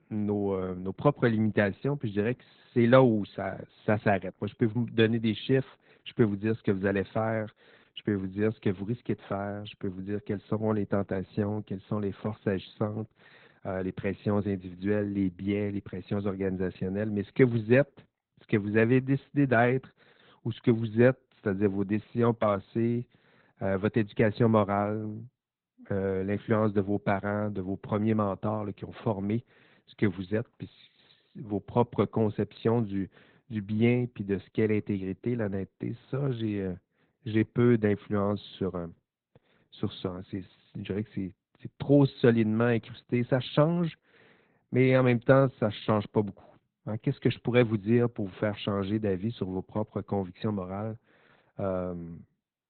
nos, euh, nos propres limitations. Puis je dirais que c'est là où ça, ça s'arrête. Moi, je peux vous donner des chiffres, je peux vous dire ce que vous allez faire, je peux vous dire ce que vous risquez de faire, je peux vous dire quelles seront les tentations, quelles sont les forces agissantes, euh, les pressions individuelles, les biais, les pressions organisationnelles, mais ce que vous êtes, ce que vous avez décidé d'être, ou ce que vous êtes, c'est-à-dire vos décisions passées, euh, votre éducation morale, euh, l'influence de vos parents, de vos premiers mentors là, qui ont formé ce que vous êtes, puis c- vos propres conceptions du, du bien, puis de ce qu'est l'intégrité, l'honnêteté, ça, j'ai, euh, j'ai peu d'influence sur, euh, sur ça. Hein. C'est, c- je dirais que c'est, c'est trop solidement incrusté. Ça change, mais en même temps, ça ne change pas beaucoup. Hein. Qu'est-ce que je pourrais vous dire pour vous faire changer d'avis sur vos propres convictions morales? Euh,